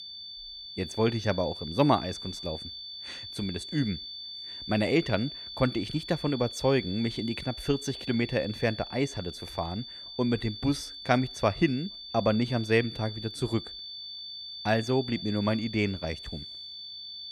Jetzt wollte ich aber auch im Sommer Eiskunst laufen. Zumindest üben. Meine Eltern konnte ich nicht davon überzeugen, mich in die knapp 40 Kilometer entfernte Eishalle zu fahren, und mit dem Bus kam ich zwar hin, aber nicht am selben Tag wieder zurück. Also blieb mir nur mein Ideenreichtum.